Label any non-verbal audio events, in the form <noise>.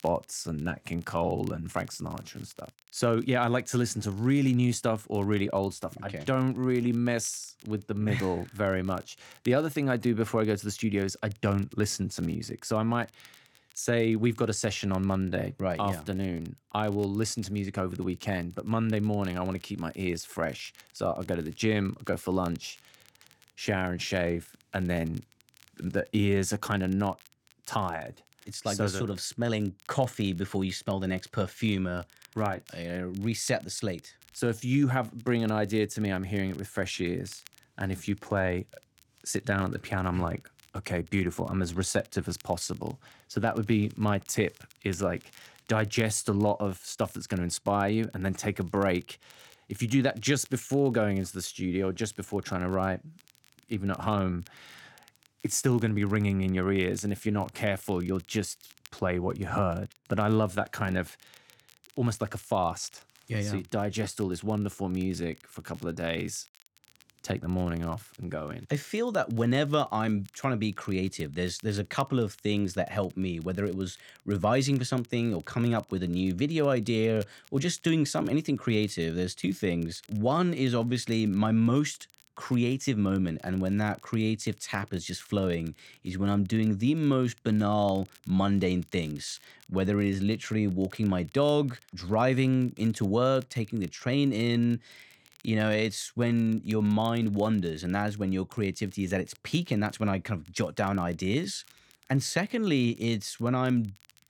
and Nat King Cole and Frank Sinatra and stuff. So yeah, I like to listen to really new stuff or really old stuff. Okay. I don't really mess with the middle <laughs> very much. The other thing I do before I go to the studio is I don't listen to music. So I might Say we've got a session on Monday right, afternoon. Yeah. I will listen to music over the weekend, but Monday morning I want to keep my ears fresh. So I'll go to the gym, I'll go for lunch, shower and shave, and then the ears are kind of not tired. It's like so sort of, of smelling coffee before you smell the next perfumer. Uh, right, uh, reset the slate. So if you have bring an idea to me, I'm hearing it with fresh ears. And if you play, sit down at the piano, I'm like okay beautiful i'm as receptive as possible so that would be my tip is like digest a lot of stuff that's going to inspire you and then take a break if you do that just before going into the studio or just before trying to write even at home it's still going to be ringing in your ears and if you're not careful you'll just play what you heard but i love that kind of almost like a fast yeah so you digest all this wonderful music for a couple of days take the morning off and go in. I feel that whenever I'm trying to be creative, there's there's a couple of things that help me, whether it was revising for something or coming up with a new video idea or just doing some anything creative. There's two things. One is obviously my most creative moment and when that creative tap is just flowing is when I'm doing the most banal mundane things, whether it is literally walking my dog, driving into work, taking the train in, you know, it's when your mind wanders, and that is when your creativity is at its peak. And that's when I kind of jot down ideas. And secondly, it's when I'm